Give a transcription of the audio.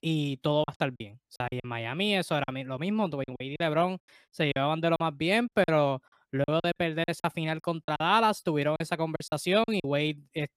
y todo va a estar bien. O sea, ahí en Miami eso era lo mismo, Wade y Lebron se llevaban de lo más bien, pero luego de perder esa final contra Dallas, tuvieron esa conversación y Wade